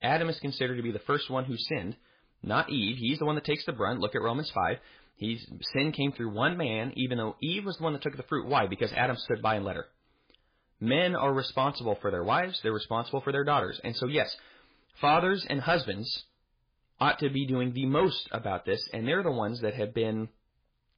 Adam is considered to be the first one who sinned, not Eve. He's the one that takes the brunt. Look at Romans five. He's, sin came through one man, even though Eve was the one that took the fruit. Why? Because Adam stood by and let her. Men are responsible for their wives. They're responsible for their daughters. And so yes, fathers and husbands ought to be doing the most about this. And they're the ones that have been.